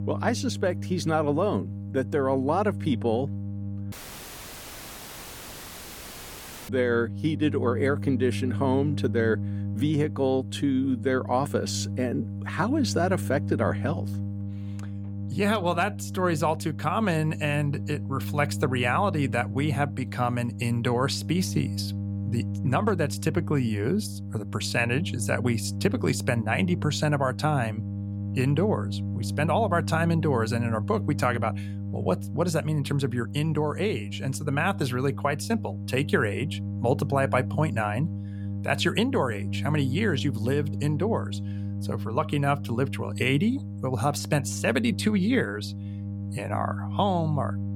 Well, I suspect he's not alone, that there are a lot of people their heated or air conditioned home to their vehicle to their office. And how has that affected our health? Yeah, well, that story is all too common and it reflects the reality that we have become an indoor species. The number that's typically used or the percentage is that we typically spend 90% of our time indoors. We spend all of our time indoors. And in our book, we talk about, well, what, what does that mean in terms of your indoor age? And so the math is really quite simple. Take your age, multiply it by 0. 0.9. That's your indoor age, how many years you've lived indoors. So if we're lucky enough to live to well, 80, we will we'll have spent 72 years in our home, our